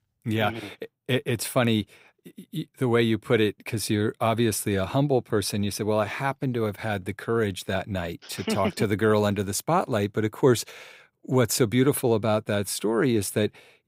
Yeah. Mm-hmm. It, it's funny the way you put it cuz you're obviously a humble person you said well I happen to have had the courage that night to talk to the girl under the spotlight but of course what's so beautiful about that story is that